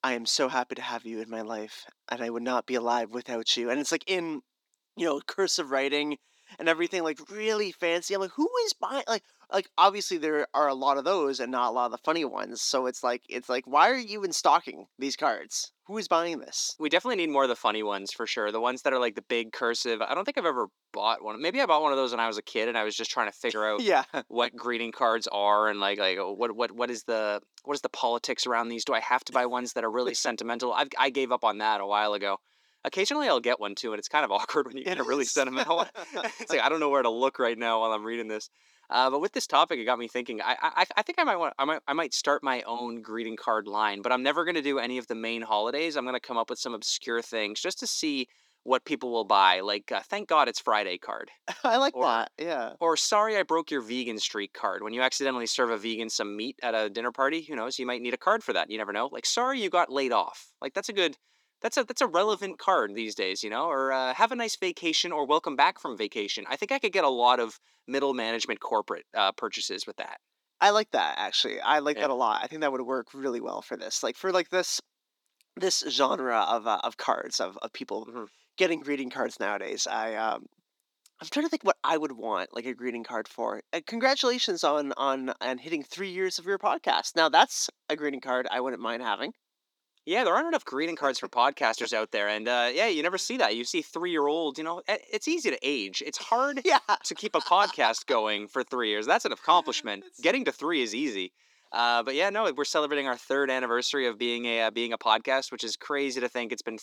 I am so happy to have you in my life and I would not be alive without you. And it's like in, you know, cursive writing and everything like really fancy. I'm like who is buying like like obviously there are a lot of those and not a lot of the funny ones. So it's like it's like why are you even stocking these cards? Who is buying this? We definitely need more of the funny ones for sure. The ones that are like the big cursive. I don't think I've ever bought one. Maybe I bought one of those when I was a kid and I was just trying to figure out yeah. what greeting cards are and like like what what what is the what is the politics around these? Do I have to buy ones that are really sentimental? I've, I gave up on that a while ago. Occasionally, I'll get one too, and it's kind of awkward when you get a really sentimental one. It's like I don't know where to look right now while I'm reading this. Uh, but with this topic, it got me thinking. I, I, I think I might want, I might, I might start my own greeting card line. But I'm never going to do any of the main holidays. I'm going to come up with some obscure things just to see what people will buy. Like, uh, thank God it's Friday card. I like or, that. Yeah. Or sorry, I broke your vegan streak card when you accidentally serve a vegan some meat at a dinner party. Who you knows? So you might need a card for that. You never know. Like sorry, you got laid off. Like that's a good. That's a, that's a relevant card these days you know or uh, have a nice vacation or welcome back from vacation i think i could get a lot of middle management corporate uh, purchases with that i like that actually i like yeah. that a lot i think that would work really well for this like for like this this genre of uh, of cards of of people mm-hmm. getting greeting cards nowadays i um i'm trying to think what i would want like a greeting card for uh, congratulations on on on hitting three years of your podcast now that's a greeting card i wouldn't mind having yeah, there aren't enough greeting cards for podcasters out there. And uh, yeah, you never see that. You see three year olds, you know, it's easy to age. It's hard yeah. to keep a podcast going for three years. That's an accomplishment. Getting to three is easy. Uh, but yeah, no, we're celebrating our third anniversary of being a uh, being a podcast, which is crazy to think. It's been